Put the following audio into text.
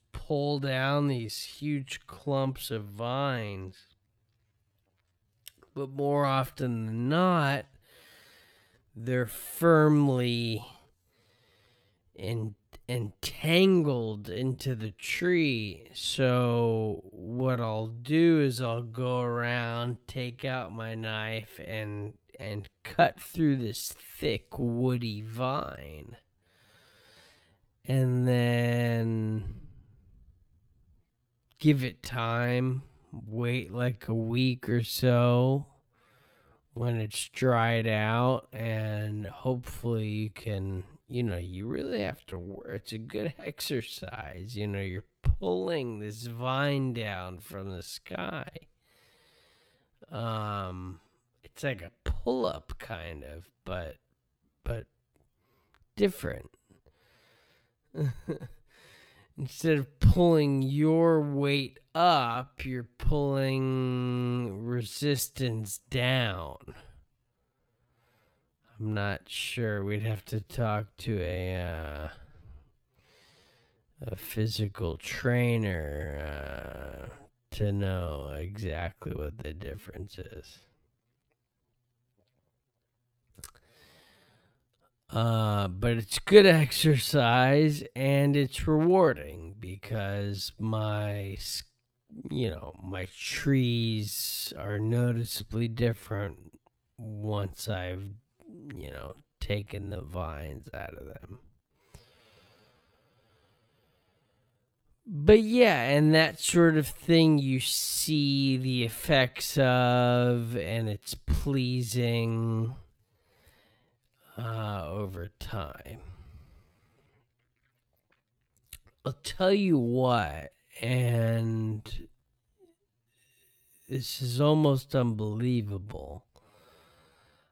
pull down these huge clumps of vines. But more often than not, they're firmly entangled into the tree. So, what I'll do is I'll go around, take out my knife, and, and cut through this thick woody vine. And then give it time, wait like a week or so when it's dried out. And hopefully, you can, you know, you really have to work. It's a good exercise. You know, you're pulling this vine down from the sky. Um, it's like a pull-up kind of, but but different. Instead of pulling your weight up, you're pulling resistance down. I'm not sure. We'd have to talk to a uh, a physical trainer uh, to know exactly what the difference is. Uh, but it's good exercise and it's rewarding because my you know my trees are noticeably different once I've you know taken the vines out of them. But yeah, and that sort of thing you see the effects of and it's pleasing uh, over time. I'll tell you what, and this is almost unbelievable.